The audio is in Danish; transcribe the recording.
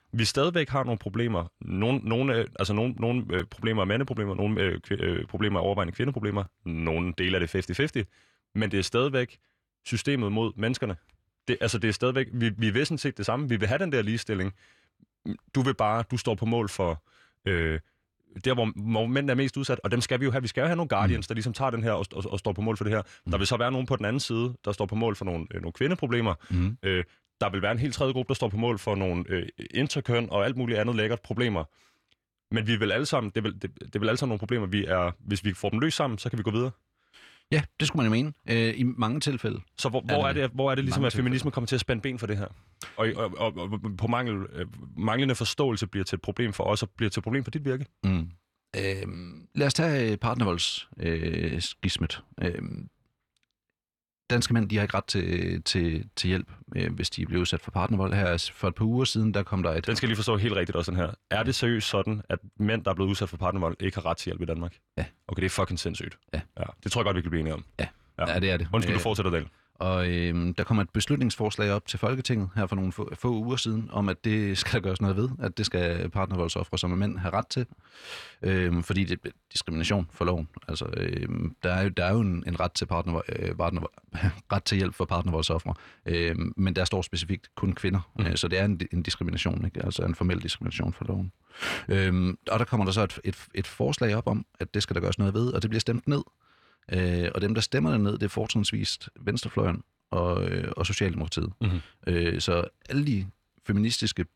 vi stadigvæk har nogle problemer, nogle, nogle, altså nogle, nogle øh, problemer af mandeproblemer, nogle øh, problemer af overvejende kvindeproblemer, nogle dele af det 50-50, men det er stadigvæk systemet mod menneskerne. Det, altså det er stadigvæk, vi, vi vil sådan set det samme, vi vil have den der ligestilling. Du vil bare, du står på mål for, øh, der hvor, hvor mænd er mest udsat, og dem skal vi jo have, vi skal jo have nogle guardians, mm. der ligesom tager den her og, og, og står på mål for det her. Der vil så være nogen på den anden side, der står på mål for nogle, øh, nogle kvindeproblemer, mm. øh, der vil være en helt tredje gruppe, der står på mål for nogle interkøn og alt muligt andet lækkert problemer. Men vi vil alle sammen, det vil, er det, det vel alle sammen nogle problemer. Vi er, hvis vi får dem løst sammen, så kan vi gå videre. Ja, det skulle man jo mene. Øh, I mange tilfælde. Så hvor, ja, hvor, er, det, hvor er det ligesom, at feminisme kommer til at spænde ben for det her? Og, og, og, og på mangel, øh, manglende forståelse bliver til et problem for os og bliver til et problem for dit virke? Mm. Øh, lad os tage partnerholdsskismet. Øh, øh danske mænd, de har ikke ret til, til, til, hjælp, hvis de bliver udsat for partnervold her. For et par uger siden, der kom der et... Den skal lige forstå helt rigtigt også, den her. Er ja. det seriøst sådan, at mænd, der er blevet udsat for partnervold, ikke har ret til hjælp i Danmark? Ja. Okay, det er fucking sindssygt. Ja. ja. Det tror jeg godt, vi kan blive enige om. Ja. Ja. ja. ja det er det. Undskyld, du fortsætter, Dan. Og øh, der kommer et beslutningsforslag op til Folketinget her for nogle få, få uger siden, om at det skal der gøres noget ved, at det skal partnervoldsoffere som er mænd have ret til, øh, fordi det er diskrimination for loven. Altså, øh, der, er jo, der er jo en, en ret, til partner, øh, ret til hjælp for partnervoldsoffere, øh, men der står specifikt kun kvinder. Øh, så det er en, en diskrimination, ikke? altså en formel diskrimination for loven. øh, og der kommer der så et, et, et forslag op om, at det skal der gøres noget ved, og det bliver stemt ned. Øh, og dem, der stemmer ned, det er fortsat Venstrefløjen og, øh, og Socialdemokratiet. Mm-hmm. Øh, så alle de feministiske